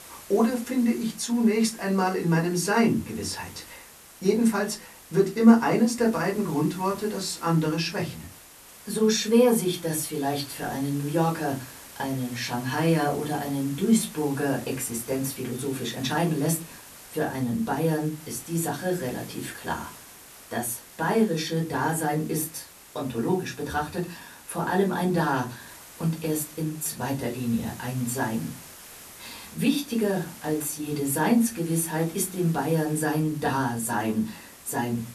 Oder finde ich zunächst einmal in meinem Sein Gewissheit? Jedenfalls wird immer eines der beiden Grundworte das andere schwächen. So schwer sich das vielleicht für einen New Yorker, einen Shanghaier oder einen Duisburger existenzphilosophisch entscheiden lässt, für einen Bayern ist die Sache relativ klar. Das bayerische Dasein ist, ontologisch betrachtet, vor allem ein Da und erst in zweiter Linie ein Sein. Wichtiger als jede Seinsgewissheit ist dem Bayern sein Dasein, sein